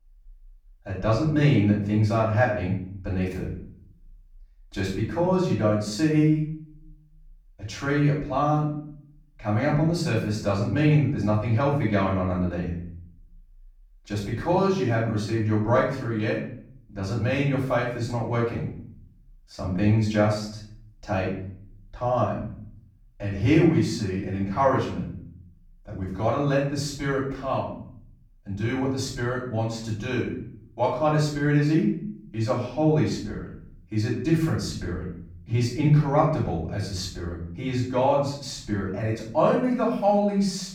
It doesn't mean that things aren't happening beneath it. Just because you don't see a tree, a plant coming up on the surface doesn't mean that there's nothing healthy going on underneath. Just because you haven't received your breakthrough yet doesn't mean your faith is not working. Some things just take Time. And here we see an encouragement that we've got to let the Spirit come and do what the Spirit wants to do. What kind of Spirit is He? He's a Holy Spirit. He's a different Spirit. He's incorruptible as a Spirit. He is God's Spirit. And it's only the Holy